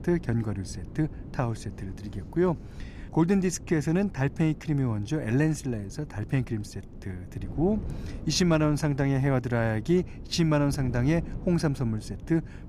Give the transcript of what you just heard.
견과류 세트, 타월 세트를 드리겠고요. 골든디스크에서는 달팽이 크림의 원조 엘렌슬라에서 달팽이 크림 세트 드리고, 20만 원 상당의 해와 드라야기, 20만 원 상당의 홍삼 선물 세트,